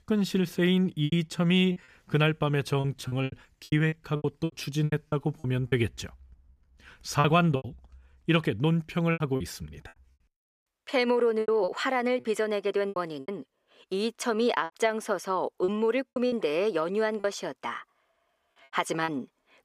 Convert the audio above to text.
실세인 이첨이 그날 밤에 정청을 기획하고 또 추진했다고 보면 되겠죠. 사관도 이렇게 논평을 하고 있습니다. 폐모론으로 화란을 빚어내게 된 원인은 이 첨이 앞장서서 음모를 꾸민 데에 연유한 것이었다. 하지만